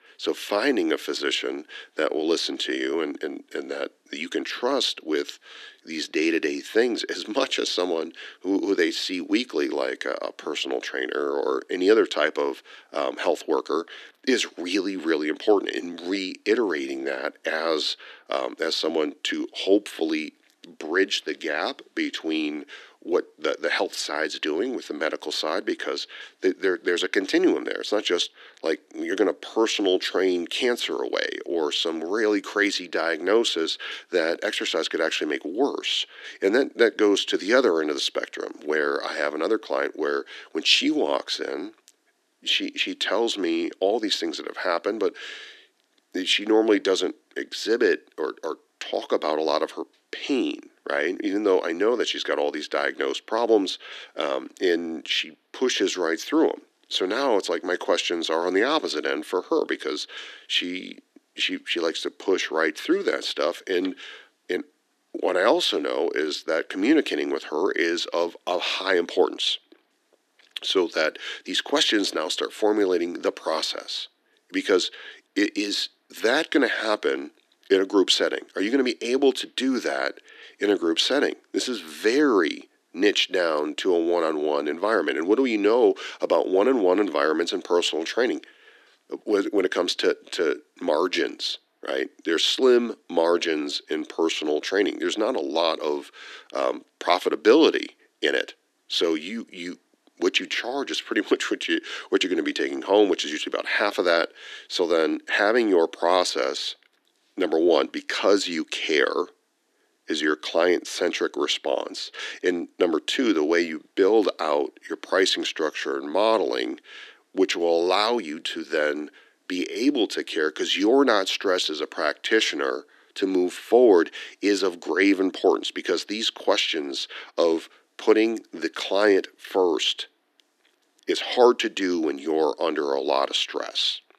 So finding a physician that will listen to you and, and, and that you can trust with these day to day things as much as someone who, who they see weekly, like a, a personal trainer or any other type of um, health worker, is really really important. In reiterating that as um, as someone to hopefully bridge the gap between. What the, the health side's doing with the medical side, because there's a continuum there. It's not just like you're going to personal train cancer away or some really crazy diagnosis that exercise could actually make worse. And then that goes to the other end of the spectrum where I have another client where when she walks in, she she tells me all these things that have happened, but she normally doesn't exhibit or or talk about a lot of her. Pain, right? Even though I know that she's got all these diagnosed problems, um, and she pushes right through them. So now it's like my questions are on the opposite end for her because she she she likes to push right through that stuff. And and what I also know is that communicating with her is of, of high importance. So that these questions now start formulating the process because it, is that going to happen? In a group setting, are you going to be able to do that in a group setting? This is very niche down to a one-on-one environment. And what do we know about one-on-one environments and personal training? When it comes to to margins, right? There's slim margins in personal training. There's not a lot of um, profitability in it. So you you what you charge is pretty much what you what you're going to be taking home, which is usually about half of that. So then having your process. Number one, because you care is your client centric response. And number two, the way you build out your pricing structure and modeling, which will allow you to then be able to care because you're not stressed as a practitioner to move forward, is of grave importance because these questions of putting the client first is hard to do when you're under a lot of stress.